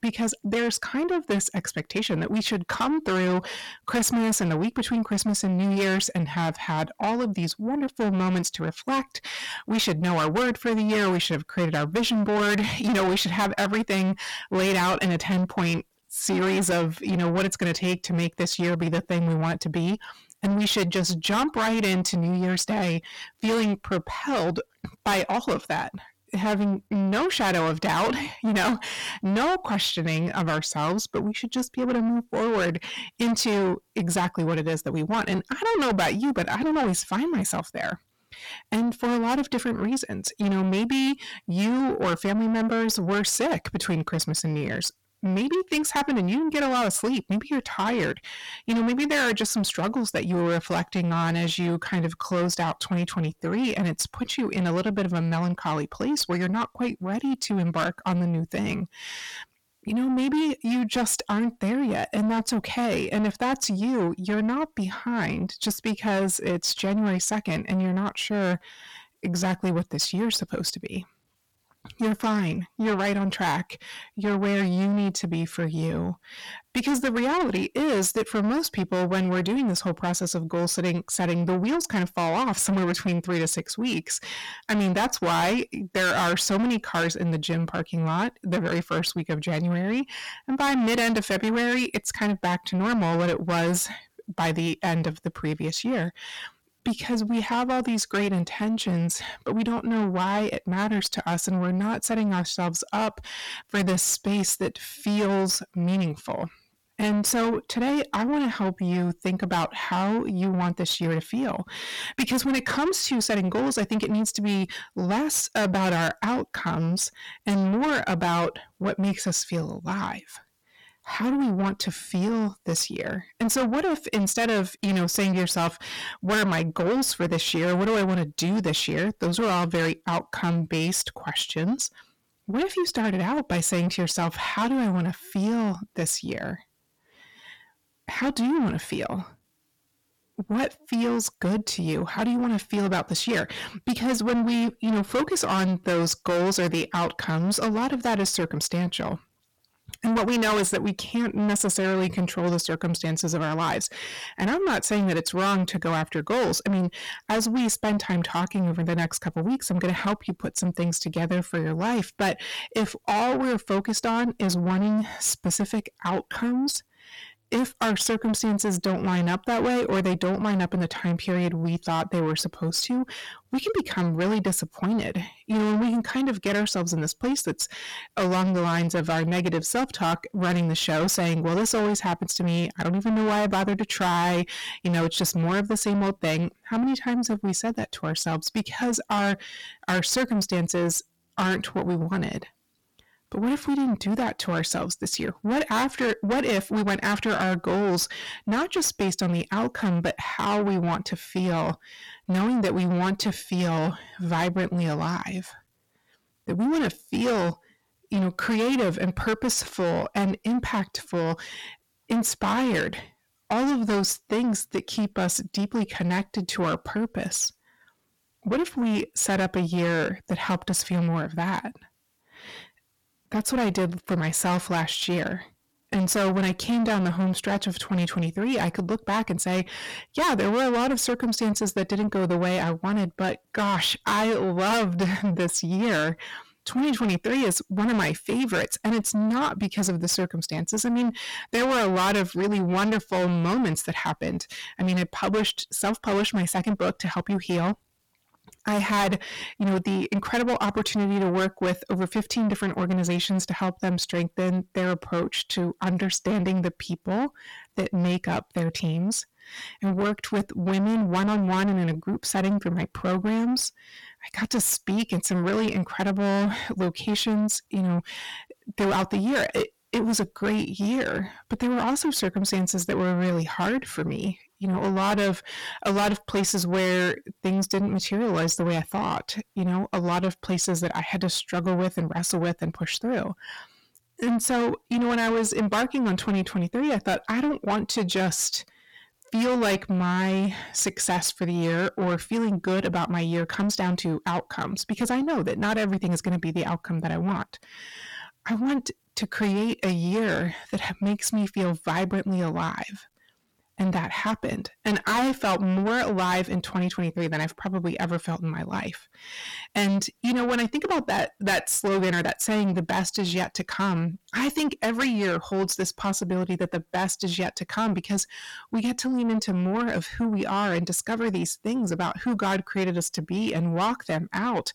because there's kind of this expectation that we should come through Christmas and the week between Christmas and New Year's and have had all of these wonderful moments to reflect. We should know our word for the year. We should have created our vision board. You know, we should have everything laid out in a 10 point series of, you know, what it's going to take to make this year be the thing we want it to be. And we should just jump right into New Year's Day feeling propelled by all of that, having no shadow of doubt, you know, no questioning of ourselves, but we should just be able to move forward into exactly what it is that we want. And I don't know about you, but I don't always find myself there. And for a lot of different reasons, you know, maybe you or family members were sick between Christmas and New Year's maybe things happened and you didn't get a lot of sleep maybe you're tired you know maybe there are just some struggles that you were reflecting on as you kind of closed out 2023 and it's put you in a little bit of a melancholy place where you're not quite ready to embark on the new thing you know maybe you just aren't there yet and that's okay and if that's you you're not behind just because it's january 2nd and you're not sure exactly what this year's supposed to be you're fine. You're right on track. You're where you need to be for you. Because the reality is that for most people when we're doing this whole process of goal setting, setting the wheels kind of fall off somewhere between 3 to 6 weeks. I mean, that's why there are so many cars in the gym parking lot the very first week of January and by mid-end of February it's kind of back to normal what it was by the end of the previous year. Because we have all these great intentions, but we don't know why it matters to us, and we're not setting ourselves up for this space that feels meaningful. And so today, I want to help you think about how you want this year to feel. Because when it comes to setting goals, I think it needs to be less about our outcomes and more about what makes us feel alive how do we want to feel this year? And so what if instead of, you know, saying to yourself, what are my goals for this year? What do I want to do this year? Those are all very outcome-based questions. What if you started out by saying to yourself, how do I want to feel this year? How do you want to feel? What feels good to you? How do you want to feel about this year? Because when we, you know, focus on those goals or the outcomes, a lot of that is circumstantial. And what we know is that we can't necessarily control the circumstances of our lives. And I'm not saying that it's wrong to go after goals. I mean, as we spend time talking over the next couple of weeks, I'm going to help you put some things together for your life. But if all we're focused on is wanting specific outcomes, if our circumstances don't line up that way or they don't line up in the time period we thought they were supposed to we can become really disappointed you know and we can kind of get ourselves in this place that's along the lines of our negative self-talk running the show saying well this always happens to me i don't even know why i bothered to try you know it's just more of the same old thing how many times have we said that to ourselves because our our circumstances aren't what we wanted but what if we didn't do that to ourselves this year what, after, what if we went after our goals not just based on the outcome but how we want to feel knowing that we want to feel vibrantly alive that we want to feel you know creative and purposeful and impactful inspired all of those things that keep us deeply connected to our purpose what if we set up a year that helped us feel more of that that's what I did for myself last year. And so when I came down the home stretch of 2023, I could look back and say, yeah, there were a lot of circumstances that didn't go the way I wanted, but gosh, I loved this year. 2023 is one of my favorites. And it's not because of the circumstances. I mean, there were a lot of really wonderful moments that happened. I mean, I published, self published my second book to help you heal. I had, you know, the incredible opportunity to work with over 15 different organizations to help them strengthen their approach to understanding the people that make up their teams, and worked with women one-on-one and in a group setting through my programs. I got to speak in some really incredible locations, you know, throughout the year. It, it was a great year, but there were also circumstances that were really hard for me you know a lot of a lot of places where things didn't materialize the way i thought you know a lot of places that i had to struggle with and wrestle with and push through and so you know when i was embarking on 2023 i thought i don't want to just feel like my success for the year or feeling good about my year comes down to outcomes because i know that not everything is going to be the outcome that i want i want to create a year that makes me feel vibrantly alive and that happened and i felt more alive in 2023 than i've probably ever felt in my life and you know when i think about that that slogan or that saying the best is yet to come i think every year holds this possibility that the best is yet to come because we get to lean into more of who we are and discover these things about who god created us to be and walk them out